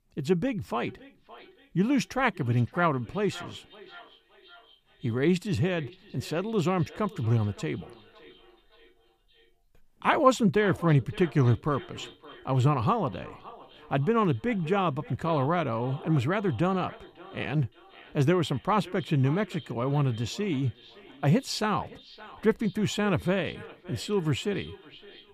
It's a big fight. You lose track of it in crowded places. He raised his head and settled his arms comfortably on the table. I wasn't there for any particular purpose. I was on a holiday. I'd been on a big job up in Colorado and was rather done up, and, as there were some prospects in New Mexico I wanted to see, I hit south, drifting through Santa Fe. In Silver City,